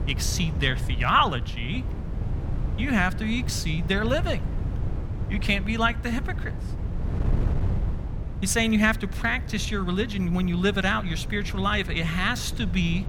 exceed their theology, you have to exceed their living. You can't be like the hypocrites he's saying you have to practice your religion when you live it out your spiritual life it has to be